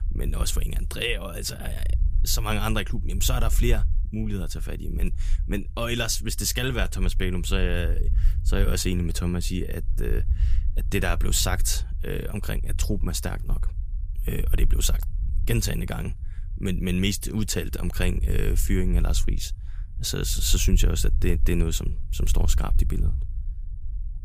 men også for Inge André, og altså, så mange andre i klubben, jamen så er der flere muligheder at tage fat i. Men, men, og ellers, hvis det skal være Thomas Bælum, så er jeg, så er jeg også enig med Thomas i, at, at det, der er blevet sagt omkring, at truppen er stærk nok, og det er blevet sagt gentagende gange, men, men mest udtalt omkring øh, fyringen af Lars Friis, så, så, så synes jeg også, at det, det er noget, som, som står skarpt i billedet.